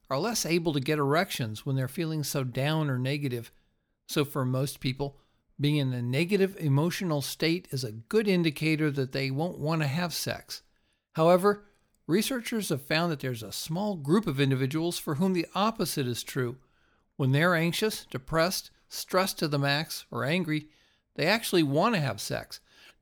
are less able to get erections when they're feeling so down or negative. So for most people, being in a negative emotional state is a good indicator that they won't want to have sex. However, researchers have found that there's a small group of individuals for whom the opposite is true. When they're anxious, depressed, stressed to the max, or angry, they actually want to have sex.